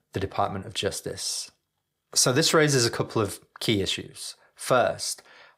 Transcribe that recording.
the Department of Justice. So this raises a couple of key issues. First,